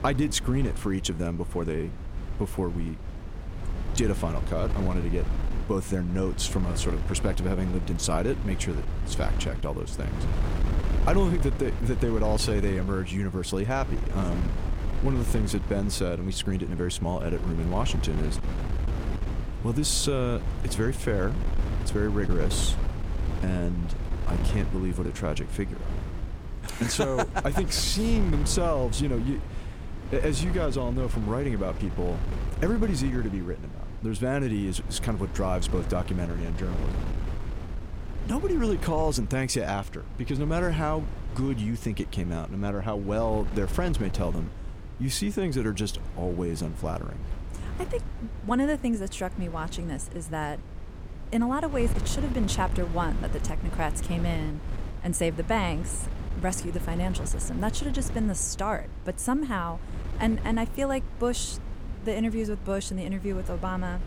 I did screen it for each of them before they before we did a final cut I wanted to get both their notes from a sort of perspective of having lived inside it, make sure that it's fact checked, all those things. I don't think that they, that they would all say they emerge universally happy. Um, one of the things that Ben said, and we screened it in a very small edit room in Washington, is, well, this uh, it's very fair, it's very rigorous, and I can't believe what a tragic figure I am. And so I think seeing themselves, you know, you, as you guys all know from writing about people, everybody's eager to be written about. there's vanity is, is kind of what drives both documentary and journalism. nobody really calls and thanks you after because no matter how good you think it came out, no matter how well their friends may tell them, you see things that are just always unflattering. i think one of the things that struck me watching this is that in a lot of ways it should have been chapter one that the technocrats came in and saved the banks, rescued the financial system. that should have just been the start. but somehow. And, and i feel like bush the interviews with bush and the interview with obama